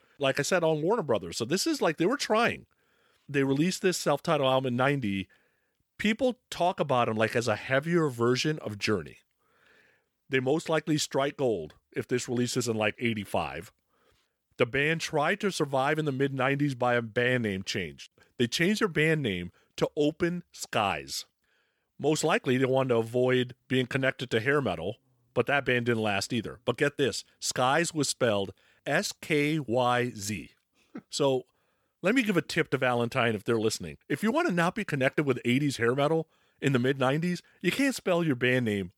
like I said, on Warner Brothers. So this is like they were trying. They released this self-titled album in 90. People talk about them like as a heavier version of Journey. They most likely strike gold if this release releases in like 85. The band tried to survive in the mid-90s by a band name change. They changed their band name to Open Skies. Most likely they wanted to avoid being connected to Hair Metal, but that band didn't last either. But get this: Skies was spelled S-K-Y-Z. So Let me give a tip to Valentine if they're listening. If you want to not be connected with 80s hair metal in the mid 90s, you can't spell your band name